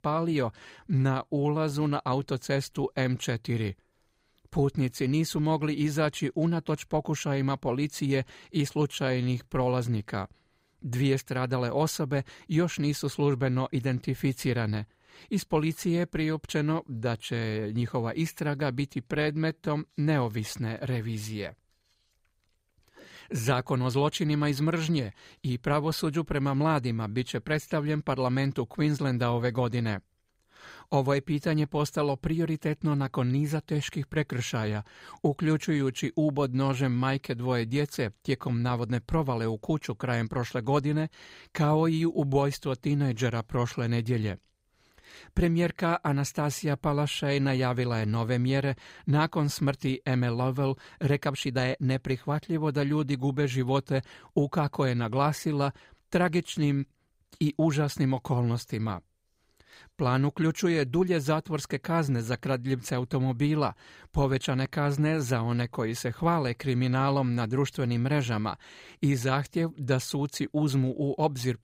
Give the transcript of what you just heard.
na ulazu na autocestu M4. Putnici nisu mogli izaći unatoč pokušajima policije i slučajnih prolaznika. Dvije stradale osobe još nisu službeno identificirane. Iz policije je priopćeno da će njihova istraga biti predmetom neovisne revizije. Zakon o zločinima iz mržnje i pravosuđu prema mladima bit će predstavljen parlamentu Queenslanda ove godine. Ovo je pitanje postalo prioritetno nakon niza teških prekršaja, uključujući ubod nožem majke dvoje djece tijekom navodne provale u kuću krajem prošle godine, kao i ubojstvo tinejdžera prošle nedjelje. Premijerka Anastasija Palašaj najavila je nove mjere nakon smrti Emma Lovell, rekavši da je neprihvatljivo da ljudi gube živote u kako je naglasila tragičnim i užasnim okolnostima. Plan uključuje dulje zatvorske kazne za kradljivce automobila, povećane kazne za one koji se hvale kriminalom na društvenim mrežama i zahtjev da suci uzmu u obzir